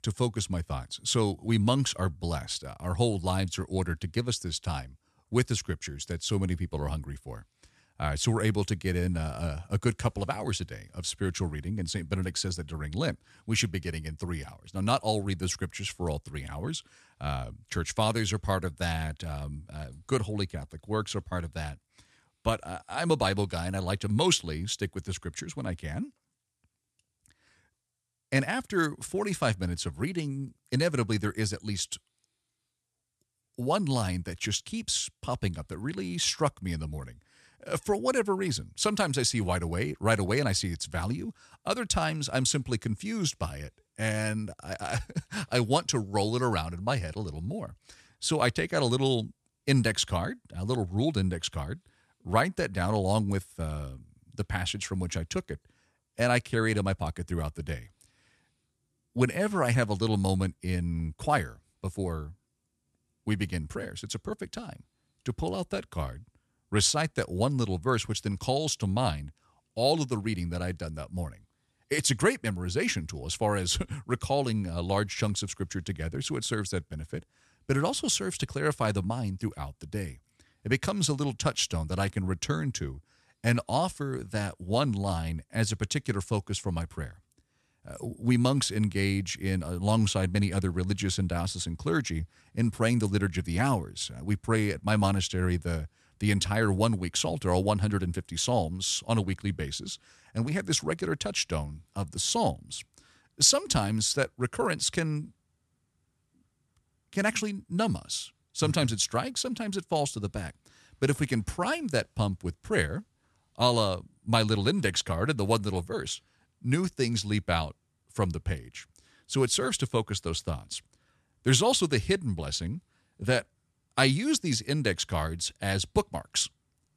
to focus my thoughts. So, we monks are blessed. Uh, our whole lives are ordered to give us this time with the scriptures that so many people are hungry for. Uh, so, we're able to get in uh, a good couple of hours a day of spiritual reading. And St. Benedict says that during Lent, we should be getting in three hours. Now, not all read the scriptures for all three hours. Uh, church fathers are part of that, um, uh, good holy Catholic works are part of that. But uh, I'm a Bible guy, and I like to mostly stick with the scriptures when I can and after 45 minutes of reading, inevitably there is at least one line that just keeps popping up that really struck me in the morning, uh, for whatever reason. sometimes i see right away, right away, and i see its value. other times, i'm simply confused by it, and I, I, I want to roll it around in my head a little more. so i take out a little index card, a little ruled index card, write that down along with uh, the passage from which i took it, and i carry it in my pocket throughout the day. Whenever I have a little moment in choir before we begin prayers, it's a perfect time to pull out that card, recite that one little verse, which then calls to mind all of the reading that I had done that morning. It's a great memorization tool as far as recalling large chunks of scripture together, so it serves that benefit. But it also serves to clarify the mind throughout the day. It becomes a little touchstone that I can return to and offer that one line as a particular focus for my prayer. We monks engage in, alongside many other religious and diocesan clergy, in praying the liturgy of the hours. We pray at my monastery the, the entire one-week psalter, all 150 psalms, on a weekly basis, and we have this regular touchstone of the psalms. Sometimes that recurrence can can actually numb us. Sometimes mm-hmm. it strikes. Sometimes it falls to the back. But if we can prime that pump with prayer, a la my little index card and the one little verse. New things leap out from the page, so it serves to focus those thoughts. There's also the hidden blessing that I use these index cards as bookmarks.